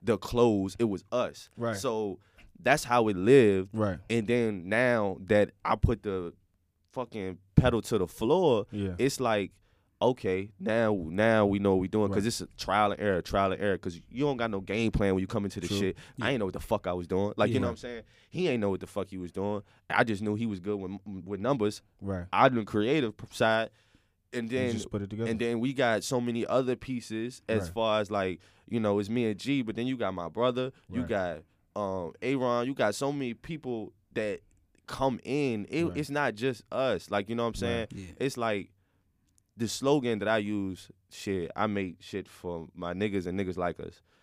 the clothes. It was us, right? So that's how it lived, right? And then yeah. now that I put the fucking pedal to the floor, yeah. it's like okay, now now we know we doing because right. it's a trial and error, trial and error. Because you don't got no game plan when you come into the True. shit. Yeah. I ain't know what the fuck I was doing, like yeah. you know what I'm saying. He ain't know what the fuck he was doing. I just knew he was good with with numbers. Right. I have been creative side. And then, it and then we got so many other pieces as right. far as like you know it's me and g but then you got my brother right. you got um aaron you got so many people that come in it, right. it's not just us like you know what i'm saying right. yeah. it's like the slogan that i use shit i make shit for my niggas and niggas like us